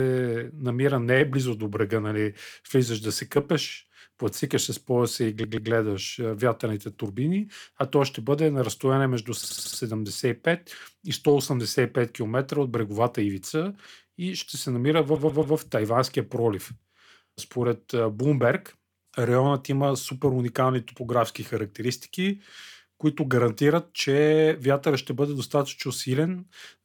намира не е близо до брега, нали, влизаш да се къпеш, подсикаш с пояса и гледаш вятърните турбини, а то ще бъде на разстояние между 75 и 185 км от бреговата ивица и ще се намира в Тайванския пролив. Според Бумберг, районът има супер уникални топографски характеристики, които гарантират, че вятъра ще бъде достатъчно силен,